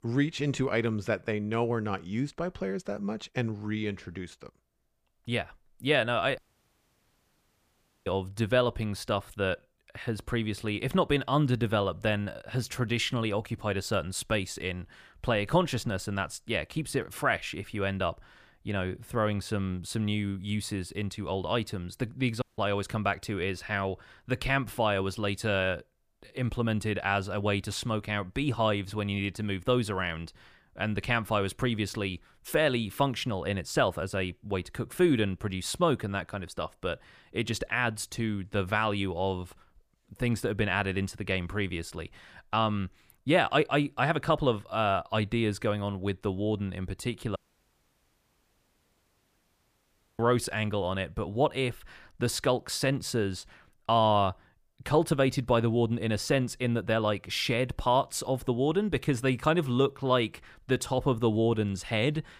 reach into items that they know are not used by players that much and reintroduce them. Yeah, yeah, no, I of developing stuff that has previously, if not been underdeveloped, then has traditionally occupied a certain space in player consciousness, and that's yeah keeps it fresh. If you end up you know throwing some some new uses into old items the, the example i always come back to is how the campfire was later implemented as a way to smoke out beehives when you needed to move those around and the campfire was previously fairly functional in itself as a way to cook food and produce smoke and that kind of stuff but it just adds to the value of things that have been added into the game previously um yeah, I, I, I have a couple of uh, ideas going on with the Warden in particular, gross angle on it, but what if the Skulk sensors are cultivated by the warden in a sense in that they're like shed parts of the warden because they kind of look like the top of the warden's head